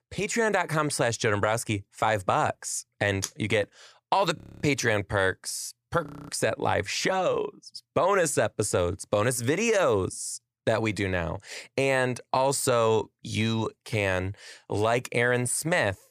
Patreon.com slash Dombrowski. five bucks, and you get all the Patreon perks. Perks at live shows, bonus episodes, bonus videos that we do now. And also, you can, like Aaron Smith,